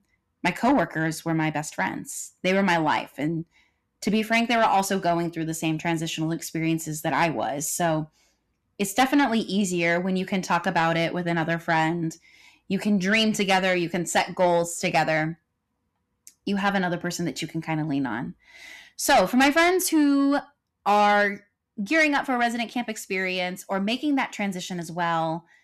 my coworkers were my best friends they were my life and to be frank they were also going through the same transitional experiences that i was so it's definitely easier when you can talk about it with another friend you can dream together you can set goals together you have another person that you can kind of lean on so, for my friends who are gearing up for a resident camp experience or making that transition as well,